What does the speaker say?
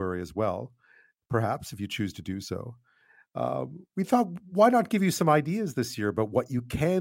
as well. Perhaps, if you choose to do so, uh, we thought, why not give you some ideas this year about what you